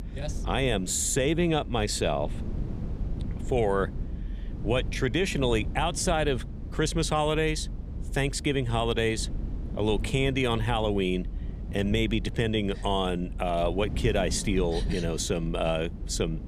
I am saving up myself for. What traditionally, outside of Christmas holidays, Thanksgiving holidays, a little candy on Halloween, and maybe depending on uh, what kid I steal, you know, some uh, some